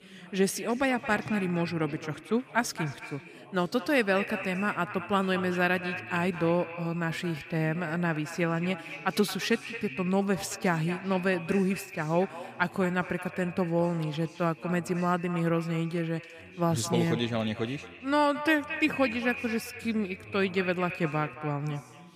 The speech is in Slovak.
že si obaja partnery môžu robiť, čo chcú a s kým chcú. No toto je veľká téma a to plánujeme zaradiť aj do našich tém na vysielanie. A to sú všetky tieto nové vzťahy, nové druhy vzťahov, ako je napríklad tento voľný, že to ako medzi mladými hrozne ide, že vlastne. Že spolu chodíš, ale nechodíš? No ty chodíš ako, že s kým, kto ide vedľa teba aktuálne.